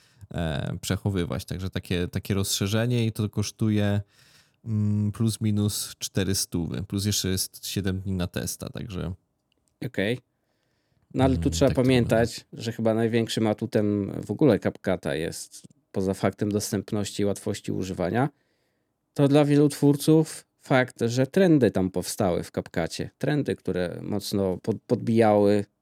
przechowywać także takie, takie rozszerzenie i to kosztuje plus minus 400, plus jeszcze jest 7 dni na testa, także okej. Okay. No ale tu hmm, trzeba tak pamiętać, że chyba największym atutem w ogóle kapkata jest. Poza faktem dostępności i łatwości używania. To dla wielu twórców fakt, że trendy tam powstały w kapkacie. Trendy, które mocno podbijały